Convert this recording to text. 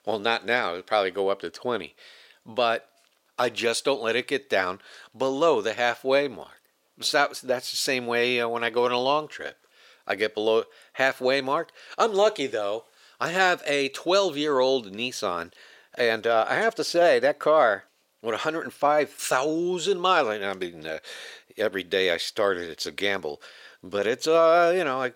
well not now it probably go up to twenty but i just don't let it get down below the halfway mark so that's the same way uh, when i go on a long trip i get below halfway mark i'm lucky though i have a twelve year old nissan and uh, I have to say, that car went 105,000 miles. I mean, uh, every day I start it, it's a gamble. But it's, uh, you know, I,